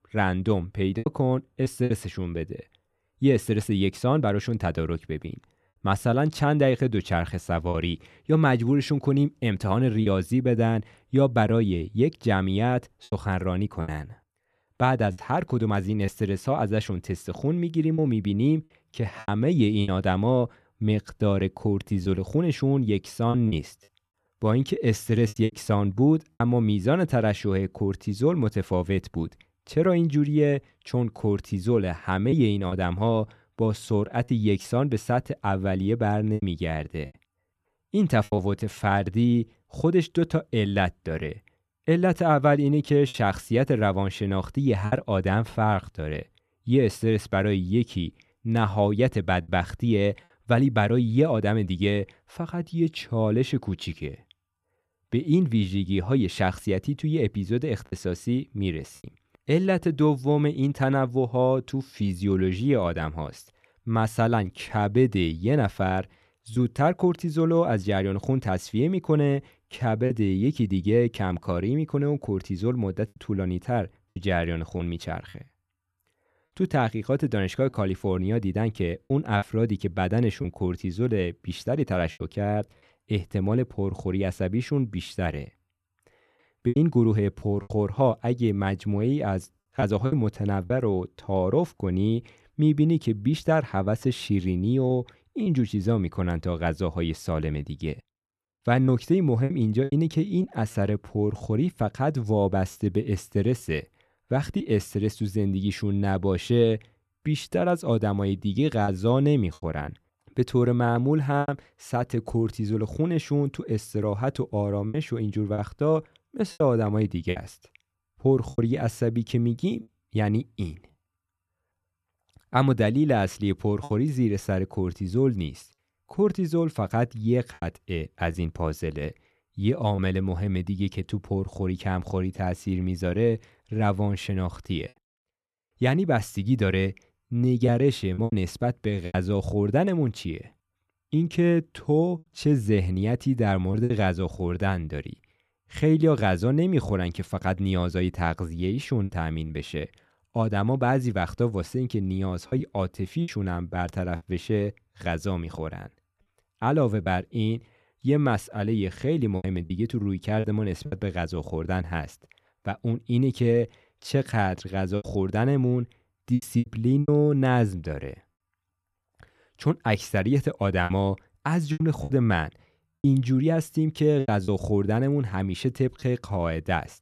رندوم پیدا کن استرسشون بده یه استرس یکسان براشون تدارک ببین مثلا چند دقیقه دوچرخه سواری یا مجبورشون کنیم امتحان ریاضی بدن یا برای یک جمعیت سخنرانی کنن. بعد از هر کدوم از این استرس ها ازشون تست خون میگیریم و میبینیم که همه این آدما مقدار کورتیزول خونشون یکسان نیست. با اینکه استرس یکسان بود اما میزان ترشوه کورتیزول متفاوت بود. چرا اینجوریه؟ چون کورتیزول همه این آدم ها با سرعت یکسان به سطح اولیه بر نمیگرده این تفاوت فردی خودش دو تا علت داره علت اول اینه که شخصیت روانشناختی هر آدم فرق داره یه استرس برای یکی نهایت بدبختی ولی برای یه آدم دیگه فقط یه چالش کوچیکه به این ویژگی های شخصیتی توی اپیزود اختصاصی می رسیم علت دوم این تنوع ها تو فیزیولوژی آدم هاست مثلا کبد یه نفر زودتر کورتیزولو از جریان خون تصفیه میکنه کبد یکی دیگه کمکاری میکنه و کورتیزول مدت طولانی تر تو جریان خون میچرخه تو تحقیقات دانشگاه کالیفرنیا دیدن که اون افرادی که بدنشون کورتیزول بیشتری ترشح کرد احتمال پرخوری عصبیشون بیشتره به این گروه پرخورها اگه مجموعه ای از غذاهای متنوع رو تعارف کنی میبینی که بیشتر حوث شیرینی و اینجور چیزا میکنن تا غذاهای سالم دیگه. و نکته مهم اینجا اینه که این اثر پرخوری فقط وابسته به استرسه. وقتی استرس تو زندگیشون نباشه بیشتر از آدمای دیگه غذا نمیخورن. به طور معمول هم سطح کورتیزول خونشون تو استراحت و آرامش و اینجور وقتا مثل آدم های دیگه است پرخوری عصبی که میگیم یعنی این اما دلیل اصلی پرخوری زیر سر کورتیزول نیست کورتیزول فقط یه قطعه از این پازله یه عامل مهم دیگه که تو پرخوری کمخوری تأثیر میذاره روان شناختیه یعنی بستگی داره نگرش ما نسبت به غذا خوردنمون چیه؟ اینکه تو چه ذهنیتی در مورد غذا خوردن داری؟ خیلی ها غذا نمیخورن که فقط نیازهای تغذیه‌ایشون تأمین بشه. آدما بعضی وقتا واسه اینکه نیازهای عاطفیشون هم برطرف بشه، غذا میخورن. علاوه بر این، یه مسئله خیلی مهم دیگه تو روی کرده ما نسبت به غذا خوردن هست و اون اینه که چقدر غذا خوردنمون دیسیپلین و نظم داره. چون اکثریت آدما از جمله خود من اینجوری هستیم که غذا خوردنمون همیشه طبق قاعده